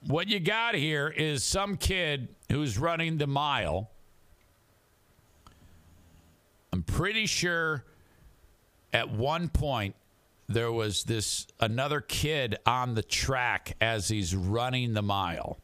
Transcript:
What you got here is some kid who's running the mile. I'm pretty sure at one point there was this another kid on the track as he's running the mile.